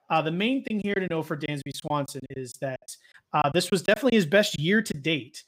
uh, the main thing here to know for dansby swanson is that uh, this was definitely his best year to date